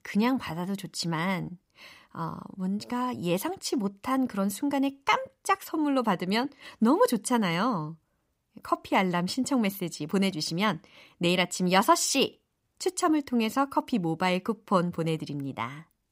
그냥 받아도 좋지만, 어 뭔가 예상치 못한 그런 순간에 깜짝 선물로 받으면 너무 좋잖아요. 커피 알람 신청 메시지 보내주시면 내일 아침 6시 추첨을 통해서 커피 모바일 쿠폰 보내드립니다.